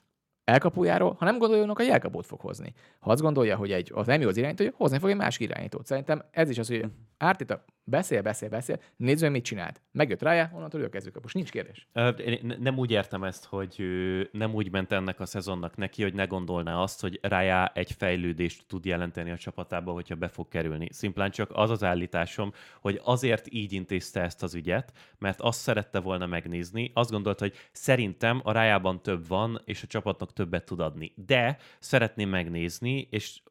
elkapójáról, ha nem gondoljonok a elkapót fog hozni. Ha azt gondolja, hogy egy, az nem jó az irányító, hogy hozni fog egy másik irányítót. Szerintem ez is az, hogy Ártita Beszél, beszél, beszél. Nézzük, mit csinált. Megjött rá, onnantól ő kezdődik. Most nincs kérdés. én nem úgy értem ezt, hogy nem úgy ment ennek a szezonnak neki, hogy ne gondolná azt, hogy Rája egy fejlődést tud jelenteni a csapatába, hogyha be fog kerülni. Szimplán csak az az állításom, hogy azért így intézte ezt az ügyet, mert azt szerette volna megnézni, azt gondolta, hogy szerintem a rájában több van, és a csapatnak többet tud adni. De szeretném megnézni, és